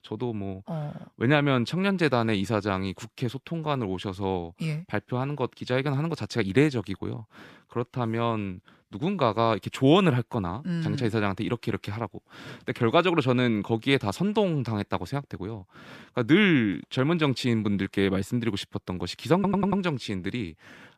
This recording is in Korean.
저도 뭐 어. 왜냐하면 청년재단의 이사장이 국회 소통관을 오셔서 예. 발표하는 것, 기자회견 하는 것 자체가 이례적이고요. 그렇다면 누군가가 이렇게 조언을 했거나 장차 이사장한테 이렇게 이렇게 하라고. 근데 결과적으로 저는 거기에 다 선동당했다고 생각되고요. 늘 젊은 정치인분들께 말씀드리고 싶었던 것이 기성 정치인들이